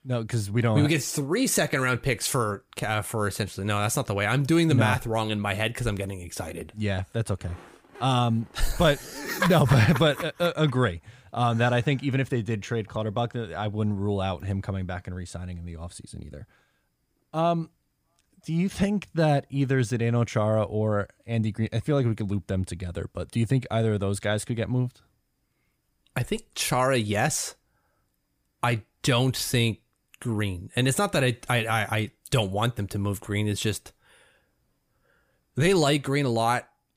No, cuz we don't We have, would get three second round picks for uh, for essentially no. That's not the way. I'm doing the no. math wrong in my head cuz I'm getting excited. Yeah, that's okay. Um, But no, but but agree um, that I think even if they did trade Clutterbuck, I wouldn't rule out him coming back and re signing in the offseason either. Um, Do you think that either Zedano Chara or Andy Green, I feel like we could loop them together, but do you think either of those guys could get moved? I think Chara, yes. I don't think Green, and it's not that I, I, I, I don't want them to move Green, it's just they like Green a lot.